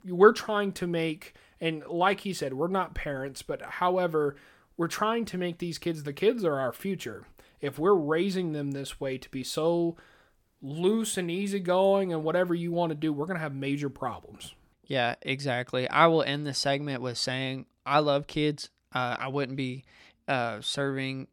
We're trying to make, and like he said, we're not parents, but however, we're trying to make these kids the kids are our future. If we're raising them this way to be so loose and easygoing and whatever you want to do, we're going to have major problems. Yeah, exactly. I will end the segment with saying I love kids. Uh, I wouldn't be uh, serving